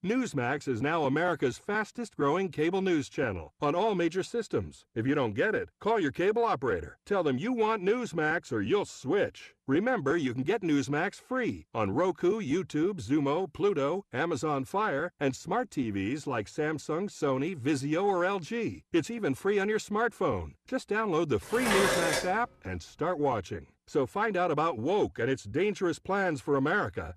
Newsmax is now America's fastest growing cable news channel on all major systems. If you don't get it, call your cable operator. Tell them you want Newsmax or you'll switch. Remember, you can get Newsmax free on Roku, YouTube, Zumo, Pluto, Amazon Fire, and smart TVs like Samsung, Sony, Vizio, or LG. It's even free on your smartphone. Just download the free Newsmax app and start watching. So find out about woke and its dangerous plans for America